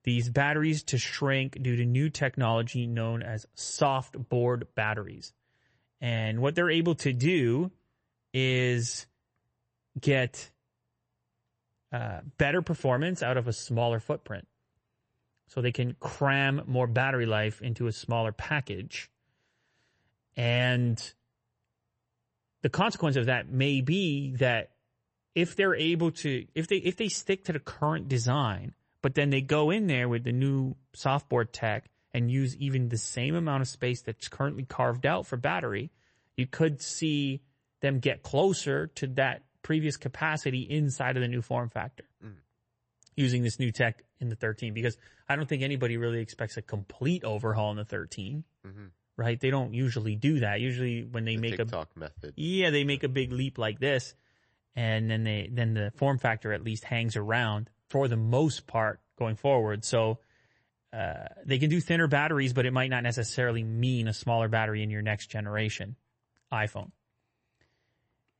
these batteries to shrink due to new technology known as soft board batteries, and what they're able to do is get uh, better performance out of a smaller footprint. So they can cram more battery life into a smaller package. And the consequence of that may be that if they're able to, if they if they stick to the current design, but then they go in there with the new softboard tech and use even the same amount of space that's currently carved out for battery, you could see, them get closer to that previous capacity inside of the new form factor, mm. using this new tech in the 13. Because I don't think anybody really expects a complete overhaul in the 13, mm-hmm. right? They don't usually do that. Usually, when they the make TikTok a talk method, yeah, they make a big leap like this, and then they then the form factor at least hangs around for the most part going forward. So uh, they can do thinner batteries, but it might not necessarily mean a smaller battery in your next generation iPhone.